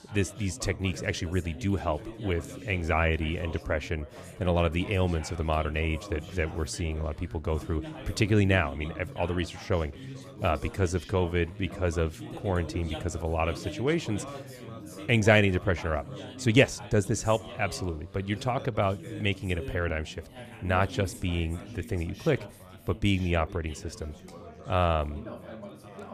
this these techniques actually really do help with anxiety and depression and a lot of the ailments of the modern age that that we're seeing a lot of people go through. Particularly now, I mean, ev- all the research showing uh, because of COVID, because of quarantine, because of a lot of situations, anxiety and depression are up. So yes, does this help? Absolutely. But you talk about making it a paradigm shift, not just being the thing that you click. But being the operating system, um,